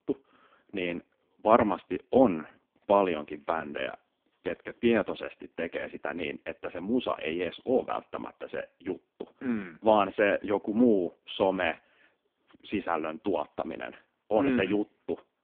niin Varmasti on paljonkin bändejä, ketkä tietoisesti tekee sitä niin, että se musa ei edes ole välttämättä se juttu, mm. vaan se joku muu some-sisällön tuottaminen on mm. se juttu,